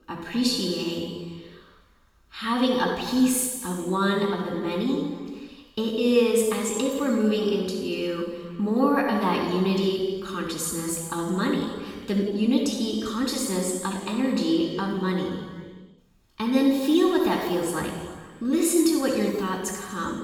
appreciate having a piece of one of the many, it is as if we're moving into more of that unity consciousness of money, the unity consciousness of energy of money and then feel what that feels like listen to what your thoughts come